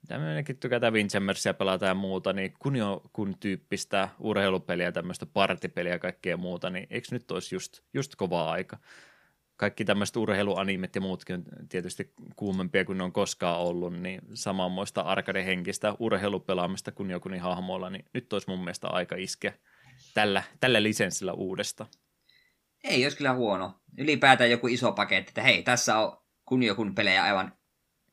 ja minäkin tykätään pelata ja muuta, niin kun kun tyyppistä urheilupeliä, tämmöistä partipeliä ja kaikkea muuta, niin eikö nyt olisi just, just kovaa aika? Kaikki tämmöiset urheiluanimet ja muutkin on tietysti kuumempia kuin ne on koskaan ollut, niin samanmoista arkadehenkistä urheilupelaamista kun joku niin hahmoilla, niin nyt olisi mun mielestä aika iskeä tällä, tällä lisenssillä uudesta. Ei olisi kyllä huono. Ylipäätään joku iso paketti, että hei, tässä on kun pelejä aivan